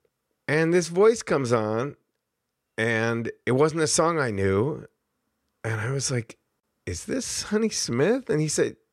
And this voice comes on and it wasn't a song I knew. And I was like, Is this Honey Smith? And he said,